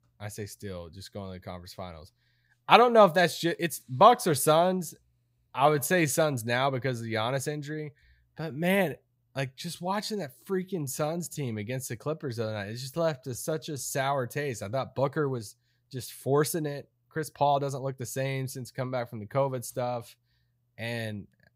I say still, just going to the conference finals. I don't know if that's just it's Bucks or Suns. I would say Suns now because of the Giannis injury. But man, like just watching that freaking Suns team against the Clippers the other night, it just left us such a sour taste. I thought Booker was just forcing it. Chris Paul doesn't look the same since come back from the COVID stuff. And